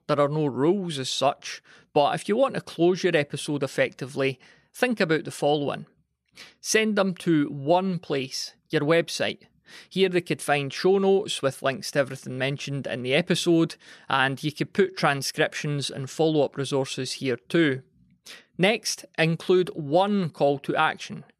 there are no rules as such, but if you want to close your episode effectively, think about the following send them to one place, your website. Here, they could find show notes with links to everything mentioned in the episode, and you could put transcriptions and follow up resources here too. Next, include one call to action.